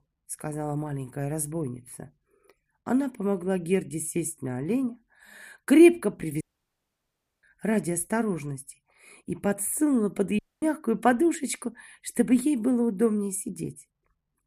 — сказала маленькая разбойница. Она помогла Герде сесть на оленя, крепко привязала ради осторожности и подсунула под ее мягкую подушечку, чтобы ей было удобнее